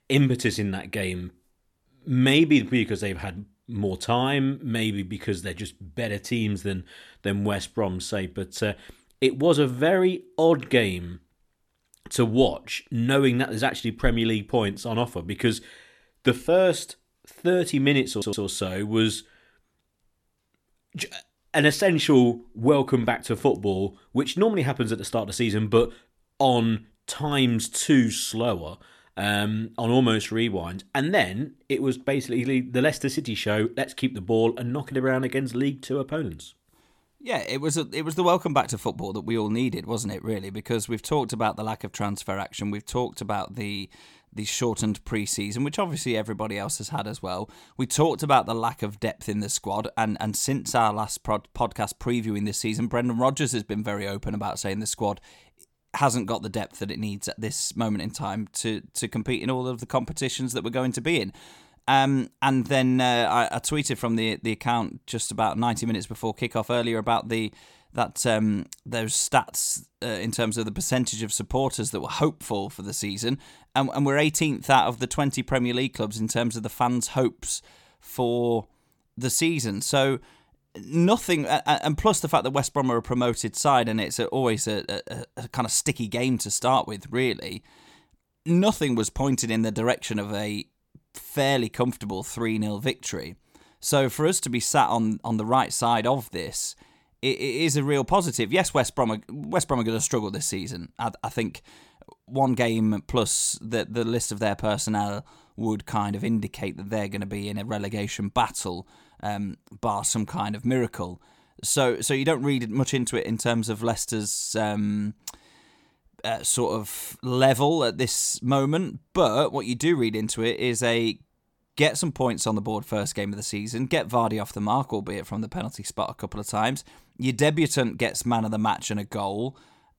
impetus in that game. Maybe because they've had more time. Maybe because they're just better teams than than West Brom say. But uh, it was a very odd game to watch, knowing that there's actually Premier League points on offer because the first thirty minutes or so was. J- an essential welcome back to football which normally happens at the start of the season but on times two slower um on almost rewind and then it was basically the leicester city show let's keep the ball and knock it around against league two opponents yeah it was a, it was the welcome back to football that we all needed wasn't it really because we've talked about the lack of transfer action we've talked about the the shortened pre season, which obviously everybody else has had as well. We talked about the lack of depth in the squad, and and since our last prod, podcast previewing this season, Brendan Rodgers has been very open about saying the squad hasn't got the depth that it needs at this moment in time to, to compete in all of the competitions that we're going to be in. Um, and then uh, I, I tweeted from the, the account just about 90 minutes before kickoff earlier about the. That um, those stats uh, in terms of the percentage of supporters that were hopeful for the season, and, and we're 18th out of the 20 Premier League clubs in terms of the fans' hopes for the season. So nothing, and plus the fact that West Brom are a promoted side, and it's always a, a, a kind of sticky game to start with. Really, nothing was pointed in the direction of a fairly comfortable 3 0 victory. So for us to be sat on on the right side of this. It is a real positive. Yes, West Brom, are, West Brom are going to struggle this season. I think one game plus the, the list of their personnel would kind of indicate that they're going to be in a relegation battle, um, bar some kind of miracle. So so you don't read much into it in terms of Leicester's um, uh, sort of level at this moment, but what you do read into it is a. Get some points on the board first game of the season, get Vardy off the mark, albeit from the penalty spot a couple of times. Your debutant gets man of the match and a goal, uh,